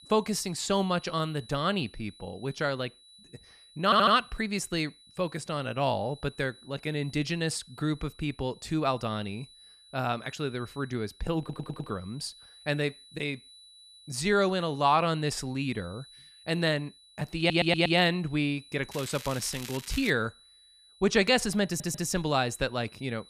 focusing so much on the donny people which are like not previously focused on at all but they're like an indigenous group of people to aldani um, actually they're referred to as pilgrims and they they zero in a lot on this leader and then at the end, we get a close up on a single tier, which I guess is meant to symbolize that, like, you know,